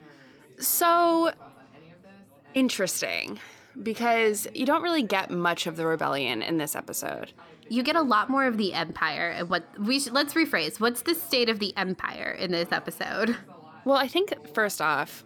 So interesting, because you don't really get much of the rebellion in this episode. You get a lot more of the Empire. What we let's rephrase: What's the state of the Empire in this episode? Well, I think first off,